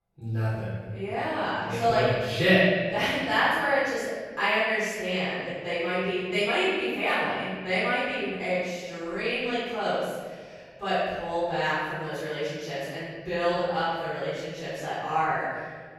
Nothing. Yeah. Ain't so, doing like, shit. That, that's where it just, I understand they might be, they might even be family. They might be extremely close, but pull back from those relationships and build up the relationships that are